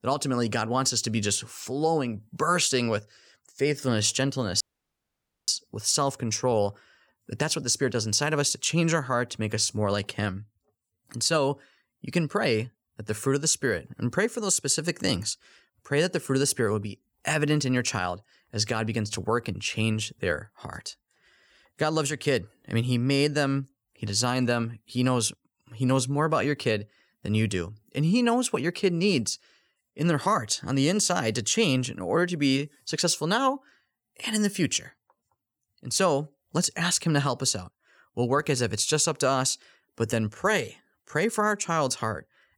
ultimately God wants us to be just flowing, bursting with faithfulness, gentleness, with self-control. That that's what the Spirit does inside of us to change our heart to make us more like Him. And so you can pray that the fruit of the Spirit, and pray for those specific things, pray that the fruit of the Spirit will be evident in your child as God begins to work and change their heart. God loves your kid. I mean, he made them, he designed them, he knows he knows more about your kid than you do. And he knows what your kid needs in their heart, on the inside to change in order to be successful now and in the future. And so, let's ask him to help us out. We'll work as if it's just up to us, but then pray. Pray for our child's heart